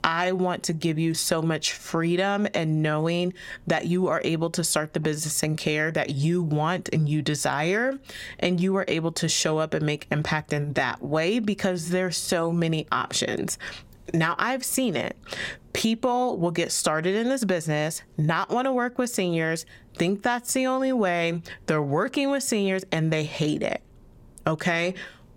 i want to give you so much freedom and knowing that you are able to start the business and care that you want and you desire and you are able to show up and make impact in that way because there's so many options now i've seen it people will get started in this business not want to work with seniors Think that's the only way. They're working with seniors and they hate it. Okay.